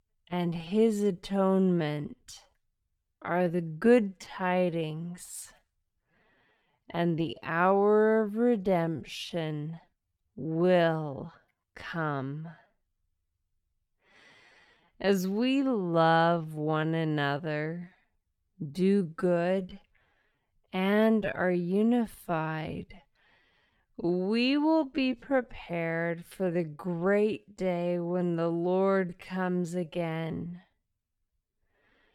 and His atonement are the good tidings, and the hour of redemption will come. As we love one another, do good, and are unified, we will be prepared for the great day when the Lord comes again.